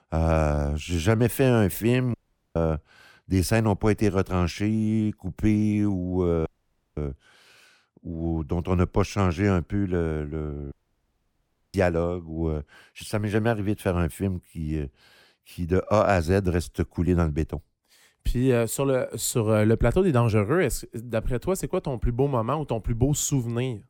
Euh, j'ai jamais fait un film euh, des scènes n'ont pas été retranchées, coupées ou euh, dont on n'a pas changé un peu le, le, dialogues. Je euh, ne m'est jamais arrivé de faire un film qui, qui, de A à Z reste coulé dans le béton. Puis euh, sur le sur Le plateau des Dangereux, est-ce, d'après toi, c'est quoi ton plus beau moment ou ton plus beau souvenir?